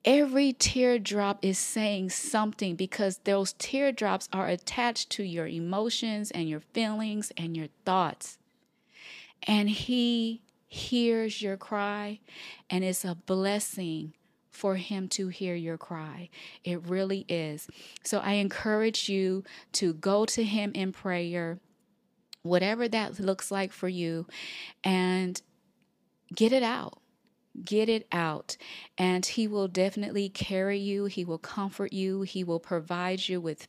every teardrop is saying something because those teardrops are attached to your emotions and your feelings and your thoughts. And he hears your cry and it's a blessing. For him to hear your cry, it really is. So I encourage you to go to him in prayer, whatever that looks like for you, and get it out, get it out, and he will definitely carry you. He will comfort you. He will provide you with